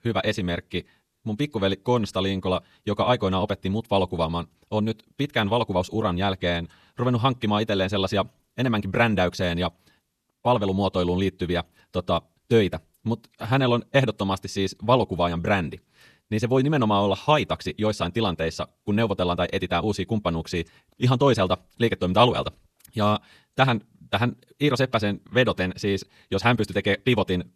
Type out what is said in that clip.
hyvä esimerkki. Mun pikkuveli Konsta joka aikoinaan opetti mut valokuvaamaan, on nyt pitkään valokuvausuran jälkeen ruvennut hankkimaan itselleen sellaisia enemmänkin brändäykseen ja palvelumuotoiluun liittyviä tota, töitä. Mutta hänellä on ehdottomasti siis valokuvaajan brändi. Niin se voi nimenomaan olla haitaksi joissain tilanteissa, kun neuvotellaan tai etitään uusia kumppanuuksia ihan toiselta liiketoiminta-alueelta. Ja tähän... tähän Iiro Seppäsen vedoten siis, jos hän pystyy tekemään pivotin